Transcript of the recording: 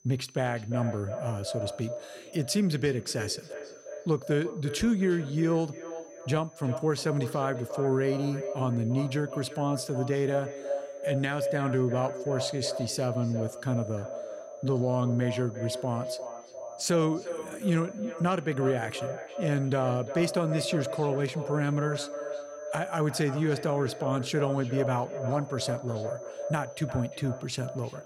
mixed bag number, uh, so to speak, it seems a bit excessive. Look, the, the two year yield jumped from four seventy five to four eighty on the knee jerk response to the data, and now it's down to about four sixty seven with kind of the the long measured response. So you know, not a big reaction, and uh, based on this year's correlation parameters. I would say the U.S. dollar response should only be about one percent lower, not two point two percent lower.